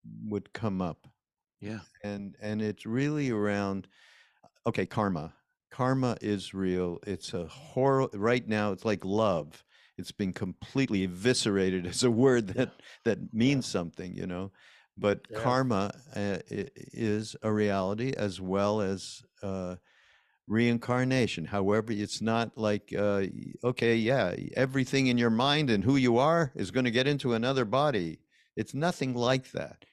would come up. Yeah. And, and it's really around, okay. Karma. Karma is real. It's a horror right now. It's like love. It's been completely eviscerated as a word that, yeah. that means yeah. something, you know, but yeah. karma is a reality as well as, uh, Reincarnation. However, it's not like, uh, okay, yeah, everything in your mind and who you are is going to get into another body. It's nothing like that.